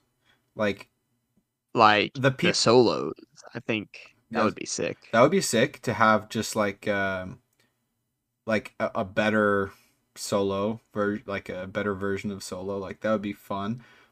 like like the, the solos i think That's, that would be sick that would be sick to have just like um, Like a a better solo, like a better version of solo, like that would be fun.